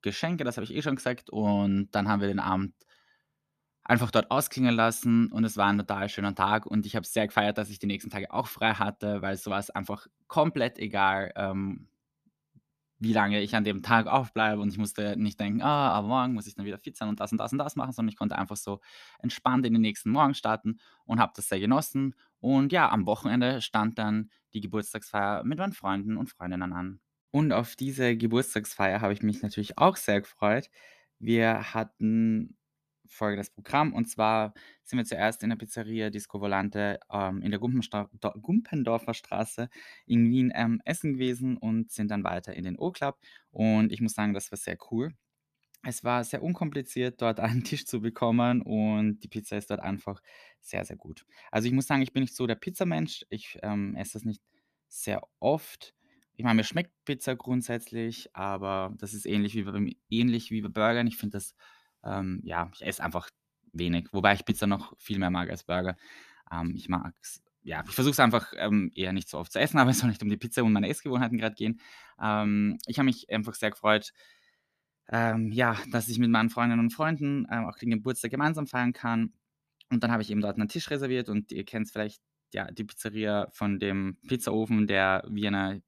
Geschenke, das habe ich eh schon gesagt. Und dann haben wir den Abend... Einfach dort ausklingen lassen und es war ein total schöner Tag und ich habe sehr gefeiert, dass ich die nächsten Tage auch frei hatte, weil so war es einfach komplett egal, ähm, wie lange ich an dem Tag aufbleibe und ich musste nicht denken, ah, oh, aber morgen muss ich dann wieder fit sein und das und das und das machen, sondern ich konnte einfach so entspannt in den nächsten Morgen starten und habe das sehr genossen und ja, am Wochenende stand dann die Geburtstagsfeier mit meinen Freunden und Freundinnen an. Und auf diese Geburtstagsfeier habe ich mich natürlich auch sehr gefreut. Wir hatten. Folge das Programm. Und zwar sind wir zuerst in der Pizzeria Disco Volante ähm, in der Gumpenstra- D- Gumpendorfer Straße in Wien ähm, essen gewesen und sind dann weiter in den O-Club. Und ich muss sagen, das war sehr cool. Es war sehr unkompliziert, dort einen Tisch zu bekommen und die Pizza ist dort einfach sehr, sehr gut. Also, ich muss sagen, ich bin nicht so der Pizzamensch. Ich ähm, esse das nicht sehr oft. Ich meine, mir schmeckt Pizza grundsätzlich, aber das ist ähnlich wie bei burgern. Ich finde das. Ähm, ja ich esse einfach wenig wobei ich Pizza noch viel mehr mag als Burger ähm, ich mag ja ich versuche es einfach ähm, eher nicht so oft zu essen aber es soll nicht um die Pizza und meine Essgewohnheiten gerade gehen ähm, ich habe mich einfach sehr gefreut ähm, ja dass ich mit meinen Freundinnen und Freunden ähm, auch den Geburtstag gemeinsam feiern kann und dann habe ich eben dort einen Tisch reserviert und ihr kennt es vielleicht ja die Pizzeria von dem Pizzaofen der wie eine